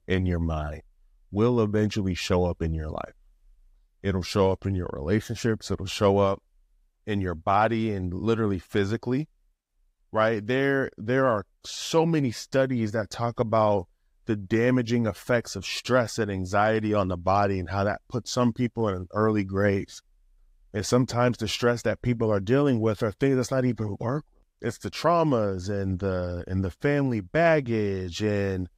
in your mind will eventually show up in your life. It'll show up in your relationships, it'll show up in your body and literally physically Right there, there are so many studies that talk about the damaging effects of stress and anxiety on the body, and how that puts some people in early graves. And sometimes the stress that people are dealing with are things that's not even work. It's the traumas and the and the family baggage and